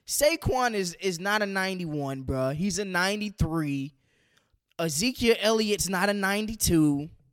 Saquon is is not a ninety-one, bro. He's a ninety-three. Ezekiel Elliott's not a